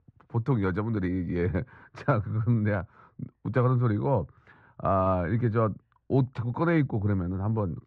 보통 여자분들이, 예, 자, 그건 내가 웃자고 하는 소리고, 아, 이렇게 저, 옷 자꾸 꺼내 입고 그러면은 한번